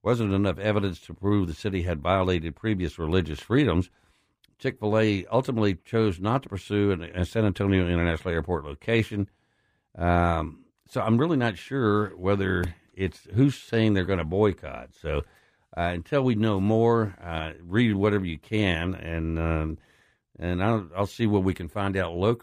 wasn't enough evidence to prove the city had violated previous religious freedoms Chick Fil A ultimately chose not to pursue a San Antonio International Airport location, um, so I'm really not sure whether it's who's saying they're going to boycott. So uh, until we know more, uh, read whatever you can, and um, and I'll, I'll see what we can find out